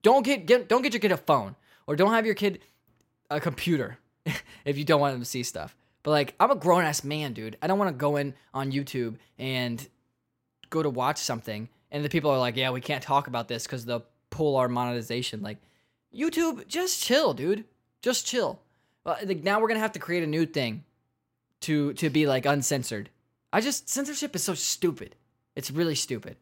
don't get, get, don't get your kid a phone or don't have your kid a computer if you don't want them to see stuff. But like, I'm a grown ass man, dude. I don't want to go in on YouTube and go to watch something. And the people are like, yeah, we can't talk about this because they'll pull our monetization. Like YouTube, just chill, dude. Just chill. Well, like Now we're going to have to create a new thing to, to be like uncensored. I just, censorship is so stupid. It's really stupid.